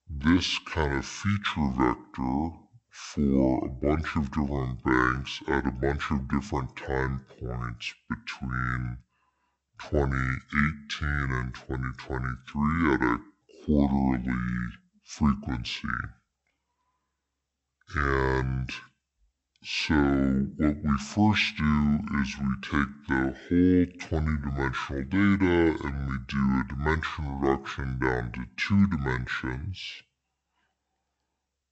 this kind of feature vector for a bunch of different banks at a bunch of different time points between 2018 and 2023 at a quarterly frequency. And so what we first do is we take the whole 20-dimensional data and we do a dimension reduction down to 2 dimensions.